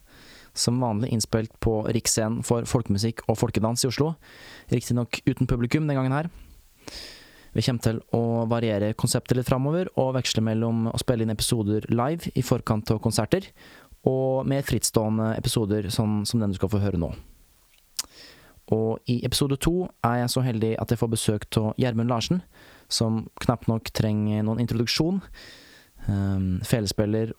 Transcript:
som vanlig innspilt på Riksscenen for folkemusikk og folkedans i Oslo, riktignok uten publikum den gangen her. Vi kommer til å variere konseptet litt framover, og veksle mellom å spille inn episoder live i forkant av konserter, og med frittstående episoder, sånn som, som den du skal få høre nå. Og i episode to er jeg så heldig at jeg får besøk av Gjermund Larsen. Som knapt nok trenger noen introduksjon. Um, felespiller